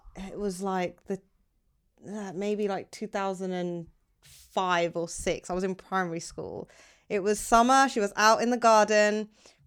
it was like the maybe like two thousand and five or six. I was in primary school. It was summer. She was out in the garden.